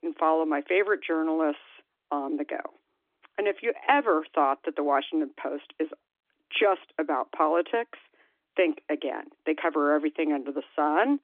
and follow my favorite journalists on the go and if you ever thought that the washington post is just about politics think again they cover everything under the sun